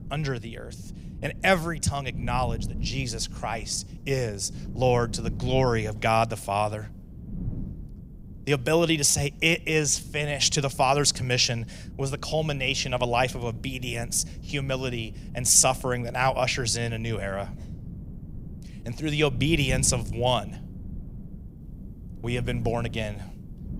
under the earth, and every tongue acknowledge that Jesus Christ is Lord to the glory of God the Father. The ability to say, It is finished to the Father's commission was the culmination of a life of obedience, humility, and suffering that now ushers in a new era. And through the obedience of one, we have been born again